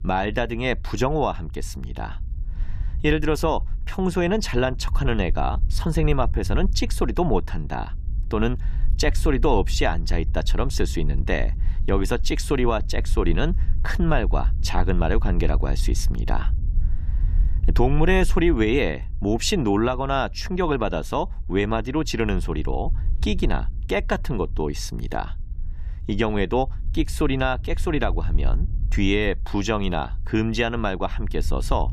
말다 등의 부정어와 함께 씁니다. 예를 들어서 평소에는 잘난 척하는 애가 선생님 앞에서는 찍소리도 못한다 또는 짹소리도 없이 앉아 있다처럼 쓸수 있는데 여기서 찍소리와 짹소리는 큰 말과 작은 말의 관계라고 할수 있습니다. 동물의 소리 외에 몹시 놀라거나 충격을 받아서 외마디로 지르는 소리로 끽이나 깽 같은 것도 있습니다. 이 경우에도 끽 소리나 깽 소리라고 하면 뒤에 부정이나 금지하는 말과 함께 써서.